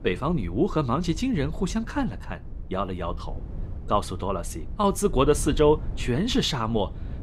北方女巫和芒奇金人互相看了看，摇了摇头，告诉 d o 西，奥兹国的四周全是沙漠